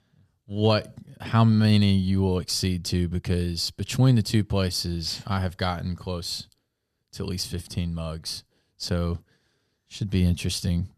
what how many you will exceed to because between the two places I have gotten close to at least fifteen mugs. So should be interesting,